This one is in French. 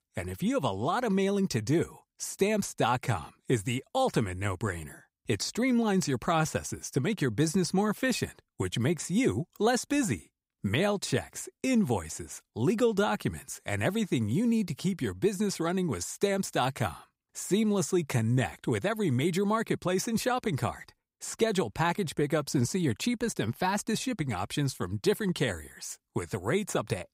And if you have a lot of mailing to do, Stamps.com is the ultimate no brainer. It streamlines your processes to make your business more efficient, which makes you less busy. Mail checks, invoices, legal documents, and everything you need to keep your business running with Stamps.com seamlessly connect with every major marketplace and shopping cart. Schedule package pickups and see your cheapest and fastest shipping options from different carriers. With rates up to